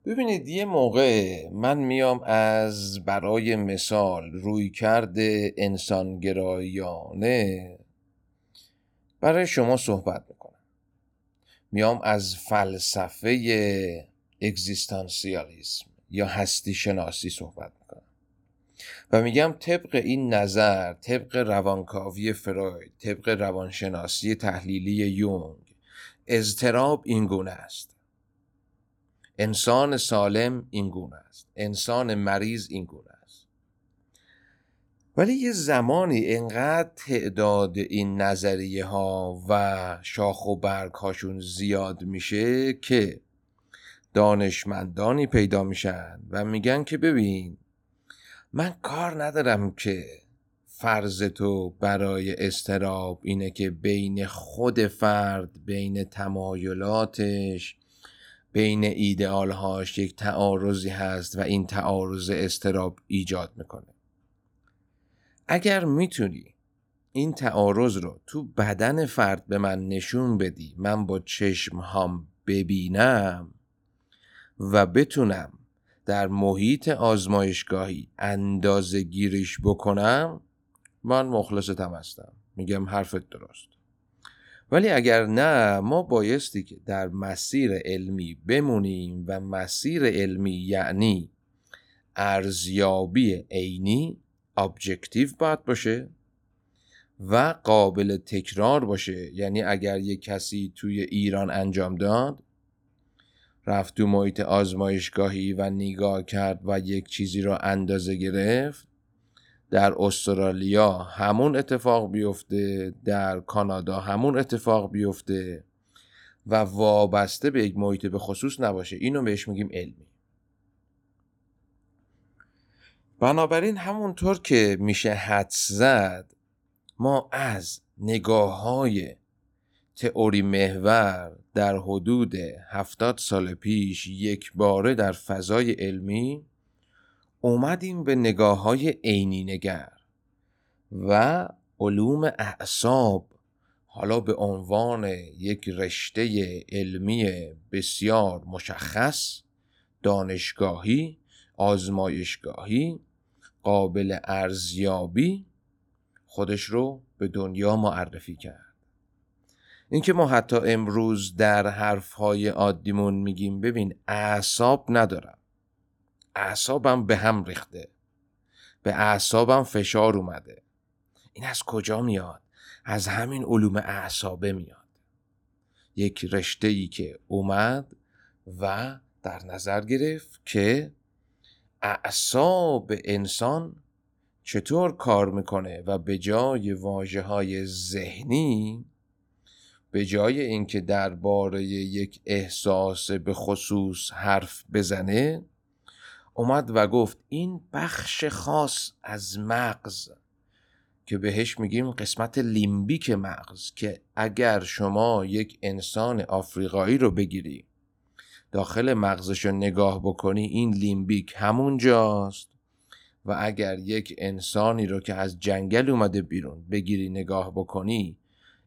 ببینید یه موقع من میام از برای مثال روی کرده انسانگرایانه برای شما صحبت میکنم میام از فلسفه اگزیستانسیالیسم یا هستی شناسی صحبت میکنم و میگم طبق این نظر طبق روانکاوی فروید طبق روانشناسی تحلیلی یونگ اضطراب اینگونه است انسان سالم این گونه است انسان مریض این گونه است ولی یه زمانی انقدر تعداد این نظریه ها و شاخ و برگ هاشون زیاد میشه که دانشمندانی پیدا میشن و میگن که ببین من کار ندارم که فرض تو برای استراب اینه که بین خود فرد بین تمایلاتش بین ایدئال هاش یک تعارضی هست و این تعارض استراب ایجاد میکنه اگر میتونی این تعارض رو تو بدن فرد به من نشون بدی من با چشم هم ببینم و بتونم در محیط آزمایشگاهی اندازه گیرش بکنم من مخلصتم هستم میگم حرفت درست ولی اگر نه ما بایستی که در مسیر علمی بمونیم و مسیر علمی یعنی ارزیابی عینی ابجکتیو باید باشه و قابل تکرار باشه یعنی اگر یک کسی توی ایران انجام داد رفت و محیط آزمایشگاهی و نگاه کرد و یک چیزی را اندازه گرفت در استرالیا همون اتفاق بیفته در کانادا همون اتفاق بیفته و وابسته به یک محیط به خصوص نباشه اینو بهش میگیم علمی بنابراین همونطور که میشه حد زد ما از نگاه های تئوری محور در حدود هفتاد سال پیش یک باره در فضای علمی اومدیم به نگاه های نگر و علوم اعصاب حالا به عنوان یک رشته علمی بسیار مشخص دانشگاهی آزمایشگاهی قابل ارزیابی خودش رو به دنیا معرفی کرد اینکه ما حتی امروز در حرفهای عادیمون میگیم ببین اعصاب ندارم اعصابم به هم ریخته به اعصابم فشار اومده این از کجا میاد از همین علوم اعصابه میاد یک رشته ای که اومد و در نظر گرفت که اعصاب انسان چطور کار میکنه و به جای واجه های ذهنی به جای اینکه درباره یک احساس به خصوص حرف بزنه اومد و گفت این بخش خاص از مغز که بهش میگیم قسمت لیمبیک مغز که اگر شما یک انسان آفریقایی رو بگیری داخل مغزش رو نگاه بکنی این لیمبیک همون جاست و اگر یک انسانی رو که از جنگل اومده بیرون بگیری نگاه بکنی